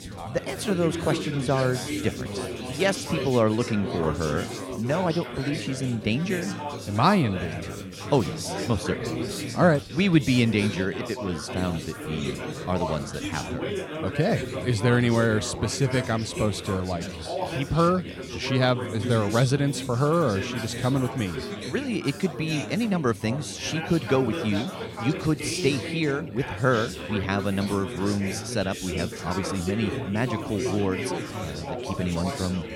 The answer to those questions are different. Yes, people are looking for her. No, I don't believe she's in danger. Am I in danger? Oh yes, most certainly. All right. We would be in danger if it was found that we are the ones that have her. Okay. Is there anywhere specific I'm supposed to like keep her? does she have is there a residence for her or is she just coming with me. really it could be any number of things she could go with you you could stay here with her we have a number of rooms set up we have obviously many magical wards uh, that keep anyone from